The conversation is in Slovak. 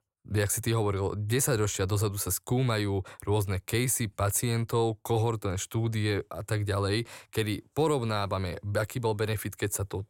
jak si ty hovoril, 10 ročia dozadu sa skúmajú rôzne casey pacientov, kohortné štúdie a tak ďalej, kedy porovnávame, aký bol benefit, keď sa to